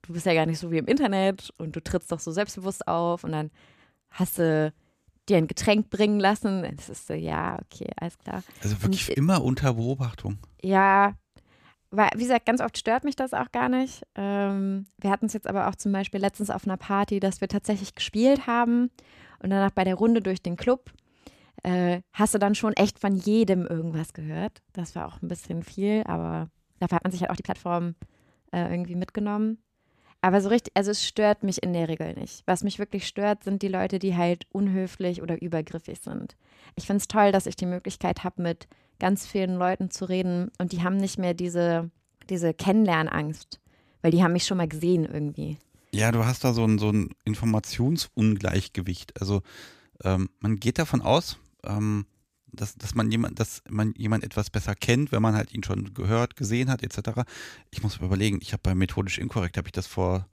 du bist ja gar nicht so wie im Internet und du trittst doch so selbstbewusst auf und dann hast du. Ein Getränk bringen lassen, es ist so, ja, okay, alles klar. Also wirklich und, immer unter Beobachtung. Ja, weil wie gesagt, ganz oft stört mich das auch gar nicht. Ähm, wir hatten es jetzt aber auch zum Beispiel letztens auf einer Party, dass wir tatsächlich gespielt haben und danach bei der Runde durch den Club äh, hast du dann schon echt von jedem irgendwas gehört. Das war auch ein bisschen viel, aber dafür hat man sich halt auch die Plattform äh, irgendwie mitgenommen. Aber so richtig, also es stört mich in der Regel nicht. Was mich wirklich stört, sind die Leute, die halt unhöflich oder übergriffig sind. Ich finde es toll, dass ich die Möglichkeit habe, mit ganz vielen Leuten zu reden und die haben nicht mehr diese, diese Kennenlernangst, weil die haben mich schon mal gesehen irgendwie. Ja, du hast da so ein, so ein Informationsungleichgewicht. Also ähm, man geht davon aus, ähm dass, dass man jemand dass man jemanden etwas besser kennt wenn man halt ihn schon gehört gesehen hat etc ich muss aber überlegen ich habe bei methodisch inkorrekt habe ich das vor